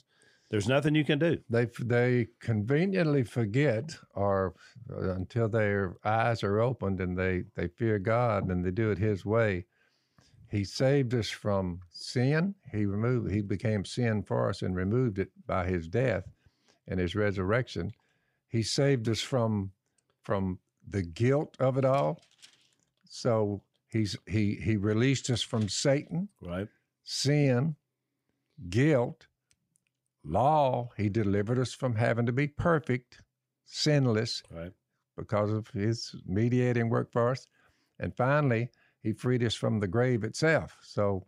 there's nothing you can do they they conveniently forget or until their eyes are opened and they they fear god and they do it his way he saved us from sin he removed he became sin for us and removed it by his death and his resurrection he saved us from from the guilt of it all. So he's he he released us from Satan. Right. Sin, guilt, law. He delivered us from having to be perfect, sinless, right, because of his mediating work for us. And finally, he freed us from the grave itself. So